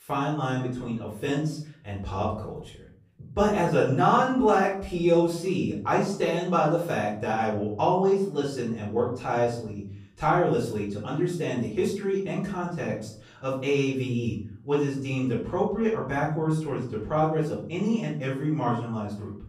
fine line between offense and pop culture. But as a non-black POC, I stand by the fact that I will always listen and work tirelessly, tirelessly to understand the history and context of AAVE. What is deemed appropriate or backwards towards the progress of any and every marginalized group.